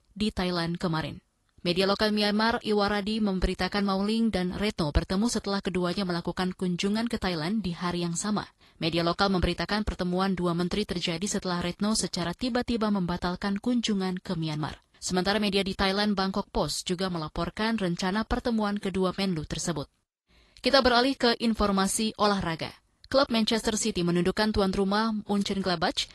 di Thailand kemarin. Media lokal Myanmar, Iwaradi, memberitakan Mauling dan Retno bertemu setelah keduanya melakukan kunjungan ke Thailand di hari yang sama. Media lokal memberitakan pertemuan dua menteri terjadi setelah Retno secara tiba-tiba membatalkan kunjungan ke Myanmar. Sementara media di Thailand, Bangkok Post juga melaporkan rencana pertemuan kedua menlu tersebut. Kita beralih ke informasi olahraga. Klub Manchester City menundukkan tuan rumah Muncheng Glabach